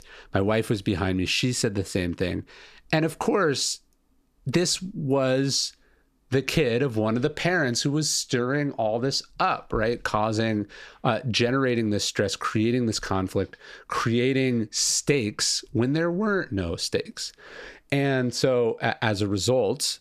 My wife was behind me. She said the same thing. And of course, this was the kid of one of the parents who was stirring all this up, right? Causing, uh, generating this stress, creating this conflict, creating stakes when there weren't no stakes. And so, a- as a result,